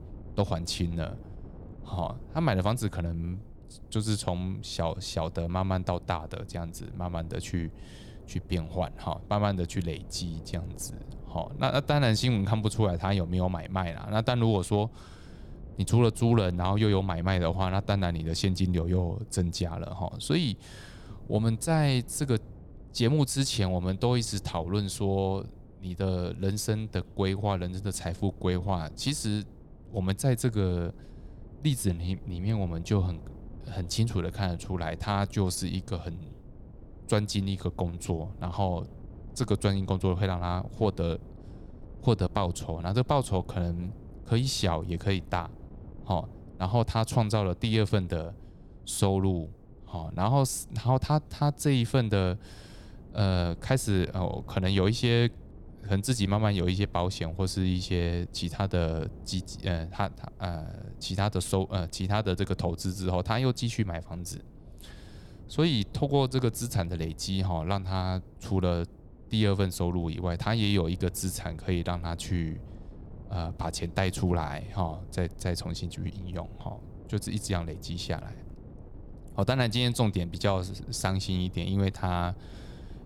都还清了，好，他买的房子可能。就是从小小的慢慢到大的这样子，慢慢的去去变换哈、哦，慢慢的去累积这样子。好、哦，那那当然新闻看不出来他有没有买卖啦。那但如果说你除了租人，然后又有买卖的话，那当然你的现金流又增加了哈、哦。所以，我们在这个节目之前，我们都一直讨论说你的人生的规划、人生的财富规划。其实，我们在这个例子里里面，我们就很。很清楚的看得出来，他就是一个很专心的一个工作，然后这个专心工作会让他获得获得报酬，那这個报酬可能可以小也可以大，好，然后他创造了第二份的收入，好，然后然后他他这一份的呃开始哦，可能有一些。可能自己慢慢有一些保险或是一些其他的积呃，他他呃其他的收呃其他的这个投资之后，他又继续买房子，所以透过这个资产的累积哈、哦，让他除了第二份收入以外，他也有一个资产可以让他去呃把钱贷出来哈、哦，再再重新去应用哈、哦，就是一直这样累积下来。好，当然今天重点比较伤心一点，因为他。